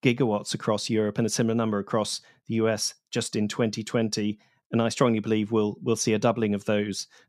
gigawatts across Europe and a similar number across the US just in 2020, and I strongly believe we'll we'll see a doubling of those